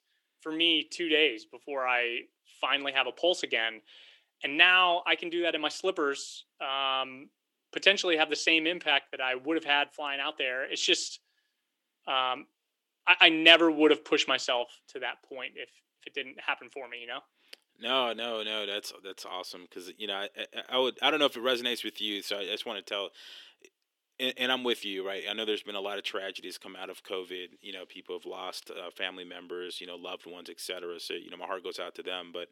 for me, two days before I finally have a pulse again. And now I can do that in my slippers. Um, potentially have the same impact that I would have had flying out there. It's just um I, I never would have pushed myself to that point if if it didn't happen for me, you know? No, no, no. That's that's awesome. Cause, you know, I I would I don't know if it resonates with you. So I just want to tell and i'm with you right i know there's been a lot of tragedies come out of covid you know people have lost uh, family members you know loved ones et cetera so you know my heart goes out to them but